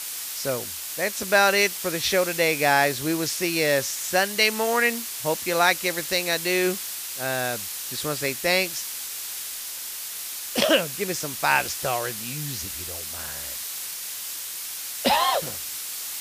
so that's about it for the show today guys we will see you sunday morning hope you like everything i do uh just want to say thanks give me some five star reviews if you don't mind